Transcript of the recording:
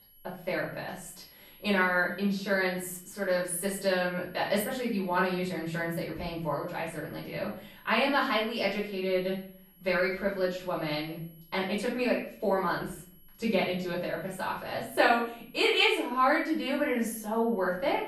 a therapist in our mm-hmm. insurance sort of system, that, especially if you want to use your insurance that you're paying for, which I certainly do. I am a highly educated, very privileged woman, and it took me like four months to get into a therapist's office. So it is hard to do, but it is so worth it.